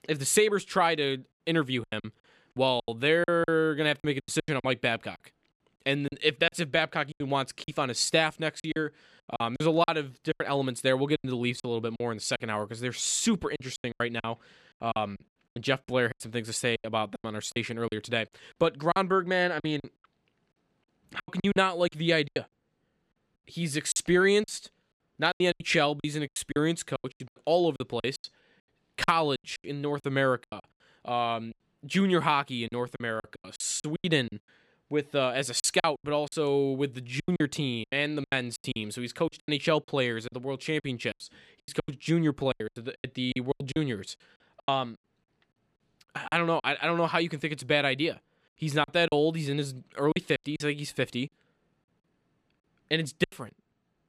If the Sabres try to interview him, well, they're going to have to make a decision on Mike Babcock. And then if that's if Babcock even wants Keith on his staff next year, um, there's a lot of different elements there. We'll get into the Leafs a little bit more in the second hour because they're super interesting right now. Um, and Jeff Blair had some things to say about them on our station earlier today. But Gronberg, man, I mean, how can you not like the idea? He's experienced, not in the NHL, but he's an experienced coach. He's been all over the place, college in North America, um, junior hockey in North America, Sweden with, uh, as a scout, but also with the junior team and the men's team. So he's coached NHL players at the World Championships. He's coached junior players at the, at the World Juniors. Um, I don't know. I, I don't know how you can think it's a bad idea. He's not that old. He's in his early fifties. I like he's fifty. And it's different.